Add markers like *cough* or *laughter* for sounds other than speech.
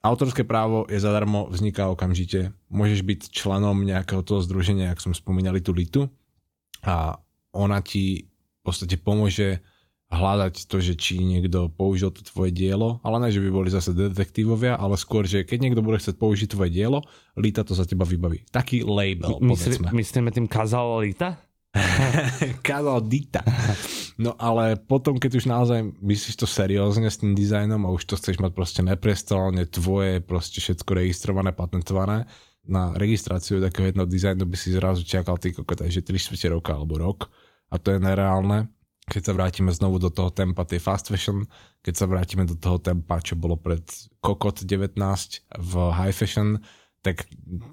autorské právo je zadarmo, vzniká okamžite, môžeš byť členom nejakého toho združenia, ak som spomínal, tu Litu a ona ti v podstate pomôže hľadať to, že či niekto použil to tvoje dielo. Ale ne, že by boli zase detektívovia, ale skôr, že keď niekto bude chcieť použiť tvoje dielo, Lita to za teba vybaví. Taký label. My, Myslíme my tým Kazalo Lita? *rýt* *rý* *rý* kazalo Dita. *rý* no ale potom, keď už naozaj myslíš to seriózne s tým dizajnom a už to chceš mať proste neprestalne tvoje, proste všetko registrované, patentované na registráciu takého jednoho dizajnu, by si zrazu čakal týko, kde, že 3 roka alebo rok. A to je nereálne keď sa vrátime znovu do toho tempa tej fast fashion, keď sa vrátime do toho tempa, čo bolo pred kokot 19 v high fashion, tak